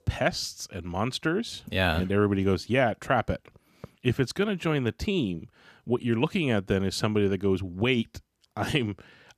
pests and monsters. Yeah. And everybody goes, "Yeah, trap it." If it's going to join the team, what you're looking at then is somebody that goes, "Wait, I'm."